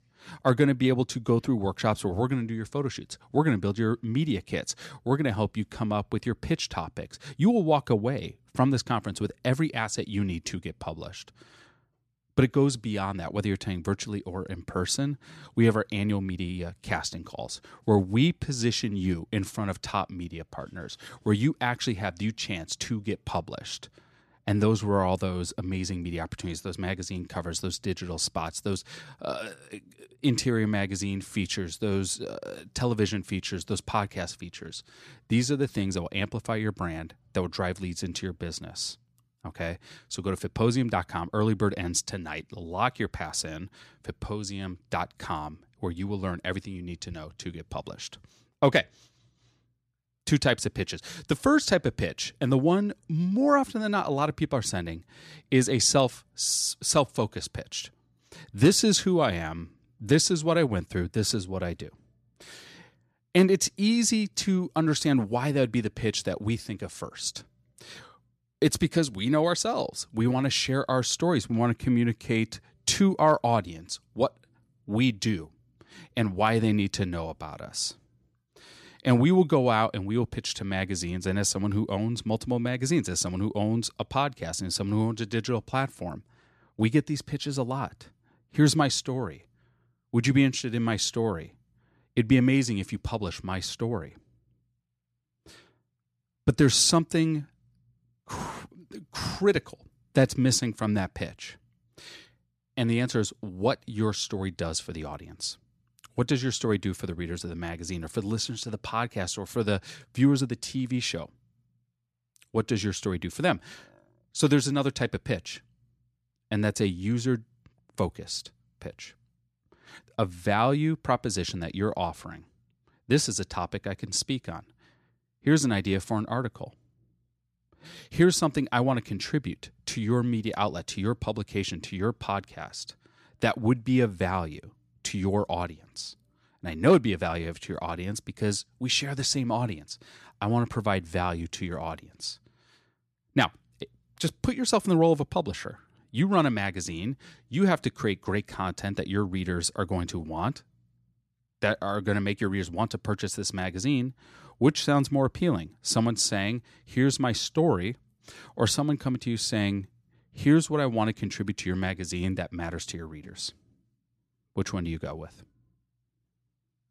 are going to be able to go through workshops where we're going to do your photo shoots we're going to build your media kits we're going to help you come up with your pitch topics you will walk away from this conference with every asset you need to get published but it goes beyond that whether you're telling virtually or in person we have our annual media casting calls where we position you in front of top media partners where you actually have the chance to get published and those were all those amazing media opportunities those magazine covers those digital spots those uh, interior magazine features those uh, television features those podcast features these are the things that will amplify your brand that will drive leads into your business Okay, so go to phiposium.com, early bird ends tonight, lock your pass in, fiposium.com, where you will learn everything you need to know to get published. Okay. Two types of pitches. The first type of pitch, and the one more often than not, a lot of people are sending, is a self self-focused pitch. This is who I am. This is what I went through. This is what I do. And it's easy to understand why that would be the pitch that we think of first. It's because we know ourselves. we want to share our stories, we want to communicate to our audience what we do and why they need to know about us. And we will go out and we will pitch to magazines, and as someone who owns multiple magazines, as someone who owns a podcast and as someone who owns a digital platform, we get these pitches a lot. Here's my story. Would you be interested in my story? It'd be amazing if you published my story. But there's something. Critical that's missing from that pitch. And the answer is what your story does for the audience. What does your story do for the readers of the magazine or for the listeners to the podcast or for the viewers of the TV show? What does your story do for them? So there's another type of pitch, and that's a user focused pitch a value proposition that you're offering. This is a topic I can speak on. Here's an idea for an article here's something i want to contribute to your media outlet to your publication to your podcast that would be a value to your audience and i know it'd be a value to your audience because we share the same audience i want to provide value to your audience now just put yourself in the role of a publisher you run a magazine you have to create great content that your readers are going to want that are going to make your readers want to purchase this magazine. Which sounds more appealing? Someone saying, Here's my story, or someone coming to you saying, Here's what I want to contribute to your magazine that matters to your readers. Which one do you go with?